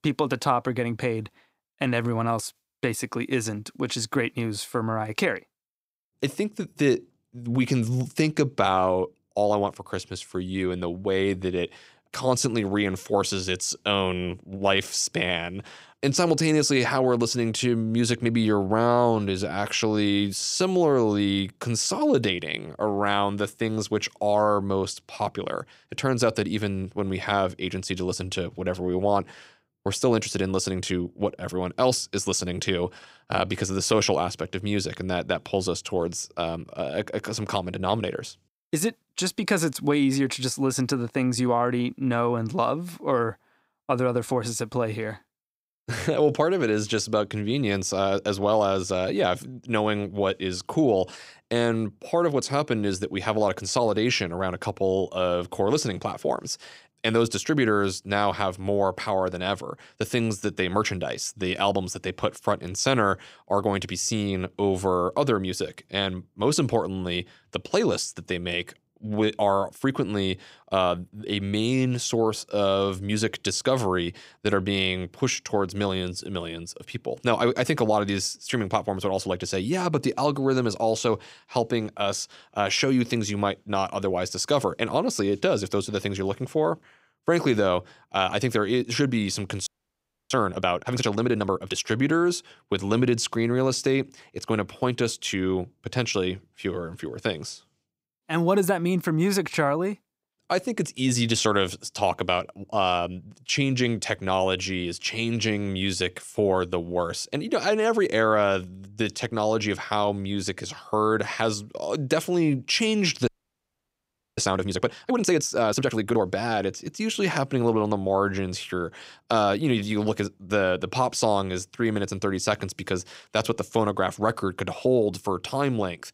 people at the top are getting paid and everyone else basically isn't which is great news for mariah carey i think that the, we can think about all i want for christmas for you and the way that it constantly reinforces its own lifespan. And simultaneously, how we're listening to music, maybe year round is actually similarly consolidating around the things which are most popular. It turns out that even when we have agency to listen to whatever we want, we're still interested in listening to what everyone else is listening to uh, because of the social aspect of music, and that that pulls us towards um, a, a, some common denominators is it just because it's way easier to just listen to the things you already know and love or are there other forces at play here well part of it is just about convenience uh, as well as uh, yeah knowing what is cool and part of what's happened is that we have a lot of consolidation around a couple of core listening platforms and those distributors now have more power than ever. The things that they merchandise, the albums that they put front and center, are going to be seen over other music. And most importantly, the playlists that they make. Are frequently uh, a main source of music discovery that are being pushed towards millions and millions of people. Now, I, I think a lot of these streaming platforms would also like to say, yeah, but the algorithm is also helping us uh, show you things you might not otherwise discover. And honestly, it does if those are the things you're looking for. Frankly, though, uh, I think there is, should be some concern about having such a limited number of distributors with limited screen real estate. It's going to point us to potentially fewer and fewer things. And what does that mean for music, Charlie? I think it's easy to sort of talk about um, changing technology is changing music for the worse. And you know, in every era, the technology of how music is heard has definitely changed the sound of music. But I wouldn't say it's uh, subjectively good or bad. It's it's usually happening a little bit on the margins here. Uh, you know, you, you look at the the pop song is three minutes and thirty seconds because that's what the phonograph record could hold for time length